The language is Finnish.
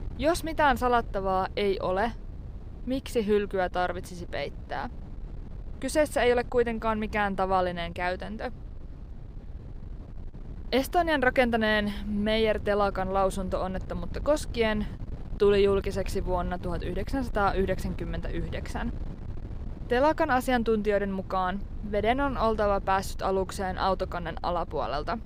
Jos mitään salattavaa ei ole, miksi hylkyä tarvitsisi peittää? Kyseessä ei ole kuitenkaan mikään tavallinen käytäntö. Estonian rakentaneen Meijer-Telakan lausunto onnettomuutta koskien tuli julkiseksi vuonna 1999. Telakan asiantuntijoiden mukaan veden on oltava päässyt alukseen autokannen alapuolelta.